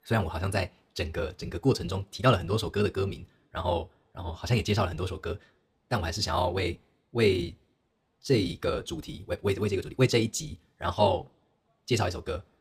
虽然我好像在整个整个过程中提到了很多首歌的歌名，然后然后好像也介绍了很多首歌，但我还是想要为为这一个主题为为为这个主题为这一集然后介绍一首歌。